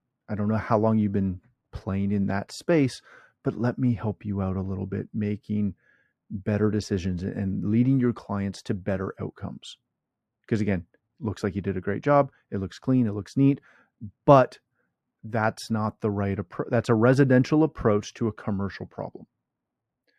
i don't know how long you've been playing in that space but let me help you out a little bit making better decisions and leading your clients to better outcomes because again looks like you did a great job it looks clean it looks neat but that's not the right approach that's a residential approach to a commercial problem